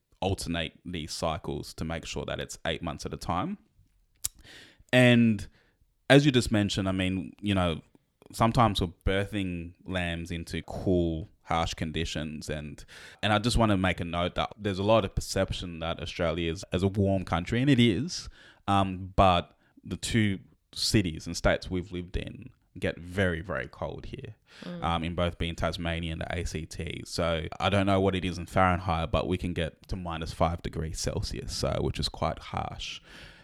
alternate these cycles to make sure that it's eight months at a time. And as you just mentioned, I mean, you know, sometimes we're birthing lambs into cool, harsh conditions, and and I just want to make a note that there's a lot of perception that Australia is as a warm country, and it is. Um, but the two cities and states we've lived in. Get very, very cold here mm. um, in both being Tasmania and the ACT. So I don't know what it is in Fahrenheit, but we can get to minus five degrees Celsius, so, which is quite harsh.